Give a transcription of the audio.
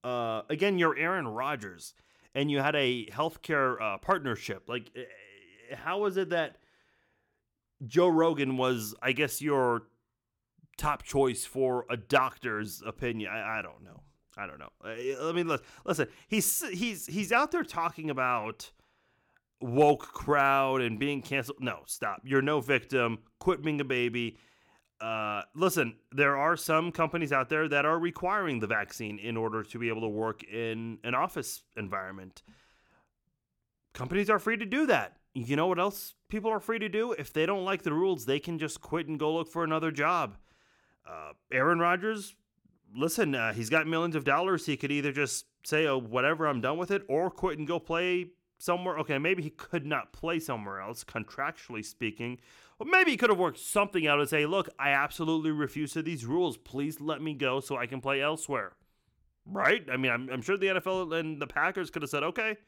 Uh, again, you're Aaron Rodgers and you had a healthcare uh, partnership. Like, how was it that Joe Rogan was, I guess, your top choice for a doctor's opinion? I, I don't know. I don't know. I mean, let, listen, he's, he's, he's out there talking about woke crowd and being canceled. No, stop. You're no victim. Quit being a baby. Uh, listen, there are some companies out there that are requiring the vaccine in order to be able to work in an office environment. Companies are free to do that. You know what else people are free to do? If they don't like the rules, they can just quit and go look for another job. Uh, Aaron Rodgers, listen, uh, he's got millions of dollars, he could either just say, Oh, whatever, I'm done with it, or quit and go play. Somewhere, okay. Maybe he could not play somewhere else, contractually speaking. Or maybe he could have worked something out and say, "Look, I absolutely refuse to these rules. Please let me go, so I can play elsewhere." Right? I mean, I'm, I'm sure the NFL and the Packers could have said, "Okay,